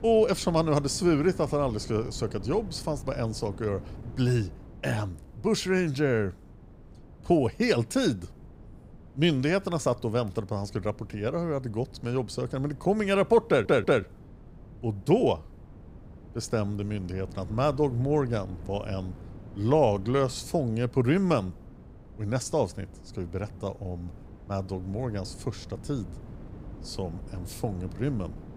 Och eftersom han nu hade svurit att han aldrig skulle söka ett jobb så fanns det bara en sak att göra. Bli en bushranger på heltid. Myndigheterna satt och väntade på att han skulle rapportera hur det hade gått med jobbsökaren, men det kom inga rapporter! Och då bestämde myndigheterna att Mad Dog Morgan var en laglös fånge på rymmen. Och i nästa avsnitt ska vi berätta om Mad Dog Morgans första tid som en fånge på rymmen.